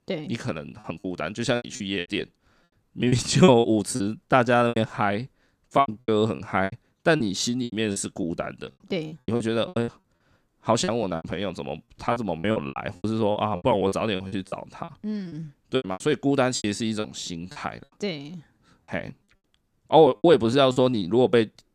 對，你可能很孤单。就像你去夜店，明明就舞池大家那边嗨，放歌很嗨，但你心里面是孤单的。对，你会觉得哎。欸好想我男朋友，怎么他怎么没有来？或者是说啊，不然我早点回去找他。嗯，对嘛，所以孤单其实是一种心态啦。对，嘿，而、哦、我也不是要说你如果被